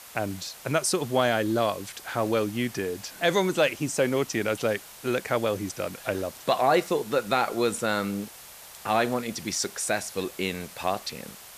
and and that's sort of why i loved how well you did everyone was like he's so naughty and i was like look how well he's done i love that. but i thought that that was um i wanted to be successful in partying